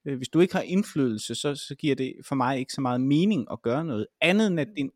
Hvis du ikke har indflydelse, så, så giver det for mig ikke så meget mening at gøre noget. Andet end at en